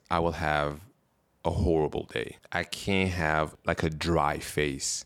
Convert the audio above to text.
I will have a horrible day. I can't have like a dry face.